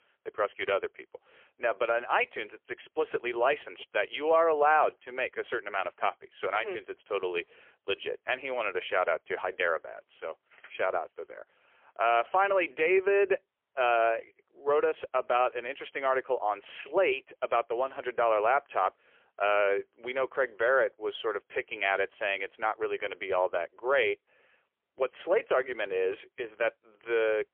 They prosecute other people. Now, but on iTunes, it's explicitly licensed that you are allowed to make a certain amount of copies. So, in mm-hmm. iTunes, it's totally legit. And he wanted a shout out to Hyderabad. So, shout out to there. Uh, finally, David. Wrote us about an interesting article on Slate about the $100 laptop. Uh, We know Craig Barrett was sort of picking at it, saying it's not really going to be all that great. What Slate's argument is, is that the